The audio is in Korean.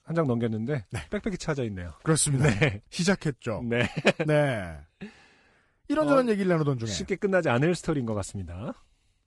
한장 넘겼는데 네. 빽빽이 차져 있네요. 그렇습니다. 네. 시작했죠. 네, 네. 이런 저런 어, 얘기를 나누던 중에 쉽게 끝나지 않을 스토리인 것 같습니다.